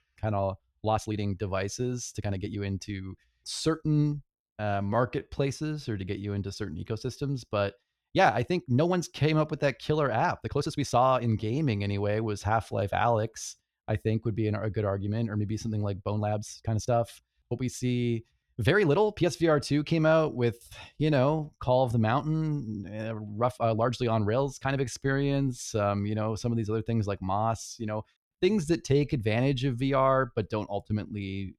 kind of loss leading devices to kind of get you into certain uh, marketplaces or to get you into certain ecosystems. But yeah, I think no one's came up with that killer app. The closest we saw in gaming, anyway, was Half Life Alex, I think would be in a good argument, or maybe something like Bone Labs kind of stuff. What we see very little. PSVR 2 came out with, you know, Call of the Mountain, a rough, uh, largely on rails kind of experience. Um, you know, some of these other things like Moss, you know, things that take advantage of VR but don't ultimately